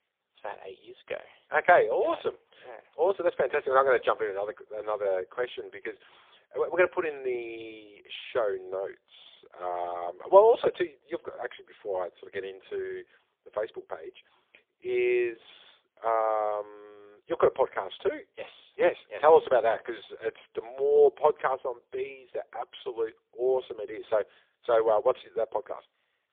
about eight years ago okay awesome yeah, yeah. Awesome, that's fantastic i'm going to jump in another another question because we're going to put in the show notes um, well also too you've got actually before i sort of get into the facebook page is um you've got a podcast too yes yes, yes. tell us about that because it's the more podcasts on bees the absolute awesome it is so so uh, what's that podcast